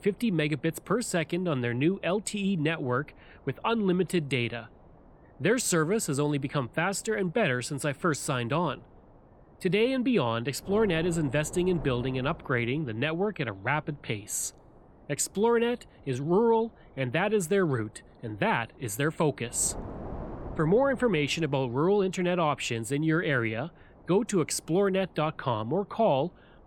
50 megabits per second on their new LTE network with unlimited data. Their service has only become faster and better since I first signed on. Today and beyond, ExploreNet is investing in building and upgrading the network at a rapid pace. ExploreNet is rural and that is their route and that is their focus. For more information about rural internet options in your area, go to explorenet.com or call